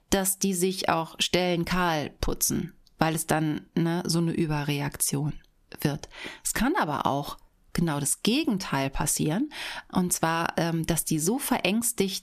dass die sich auch stellenkahl putzen, weil es dann ne, so eine Überreaktion wird. Es kann aber auch genau das Gegenteil passieren. Und zwar, dass die so